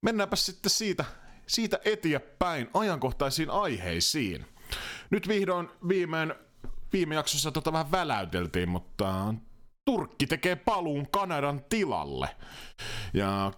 Mennäänpäs sitten siitä, siitä eteenpäin, ajankohtaisiin aiheisiin. Nyt vihdoin viimein, viime jaksossa tota vähän väläyteltiin, mutta Turkki tekee paluun Kanadan tilalle. Ja